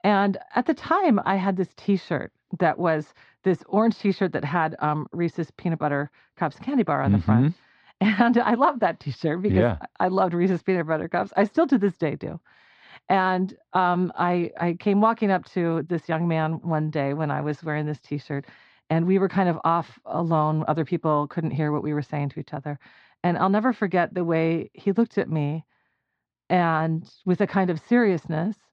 And at the time, I had this t shirt that was this orange t shirt that had um, Reese's Peanut Butter Cups candy bar on mm-hmm. the front. And I loved that t shirt because yeah. I loved Reese's Peanut Butter Cups. I still to this day do. And um, I, I came walking up to this young man one day when I was wearing this t shirt, and we were kind of off alone. Other people couldn't hear what we were saying to each other. And I'll never forget the way he looked at me and with a kind of seriousness